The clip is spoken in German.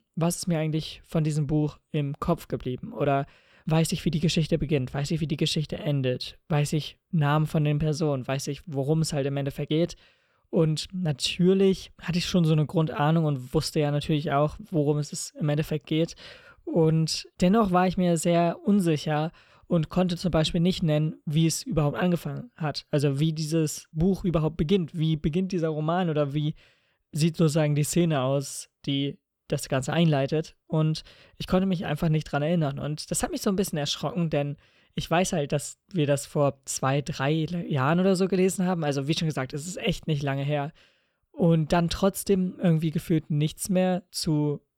was ist mir eigentlich von diesem Buch im Kopf geblieben. Oder weiß ich, wie die Geschichte beginnt, weiß ich, wie die Geschichte endet, weiß ich Namen von den Personen, weiß ich, worum es halt im Endeffekt geht. Und natürlich hatte ich schon so eine Grundahnung und wusste ja natürlich auch, worum es ist, im Endeffekt geht. Und dennoch war ich mir sehr unsicher. Und konnte zum Beispiel nicht nennen, wie es überhaupt angefangen hat. Also wie dieses Buch überhaupt beginnt. Wie beginnt dieser Roman? Oder wie sieht sozusagen die Szene aus, die das Ganze einleitet? Und ich konnte mich einfach nicht daran erinnern. Und das hat mich so ein bisschen erschrocken, denn ich weiß halt, dass wir das vor zwei, drei Jahren oder so gelesen haben. Also wie schon gesagt, es ist echt nicht lange her. Und dann trotzdem irgendwie gefühlt nichts mehr zu